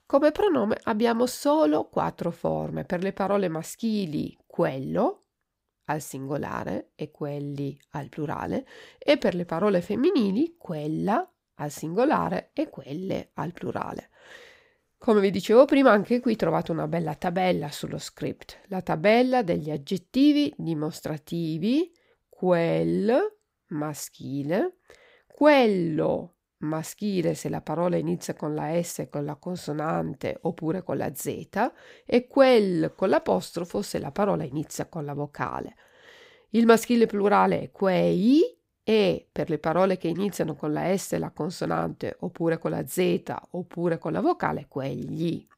come pronome abbiamo solo quattro forme: per le parole maschili quello al singolare e quelli al plurale e per le parole femminili quella al singolare e quelle al plurale. Come vi dicevo prima, anche qui trovate una bella tabella sullo script, la tabella degli aggettivi dimostrativi quell maschile quello maschile se la parola inizia con la s con la consonante oppure con la z e quel con l'apostrofo se la parola inizia con la vocale il maschile plurale è quei e per le parole che iniziano con la s la consonante oppure con la z oppure con la vocale quegli